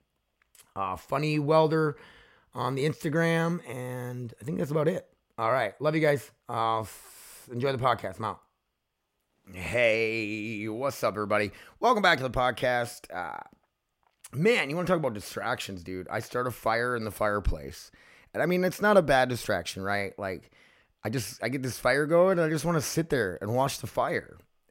Uh, Funny Welder on the Instagram. And I think that's about it. All right. Love you guys. F- enjoy the podcast. I'm out Hey, what's up everybody. Welcome back to the podcast. Uh, man, you want to talk about distractions, dude. I start a fire in the fireplace and I mean, it's not a bad distraction, right? Like I just, I get this fire going and I just want to sit there and watch the fire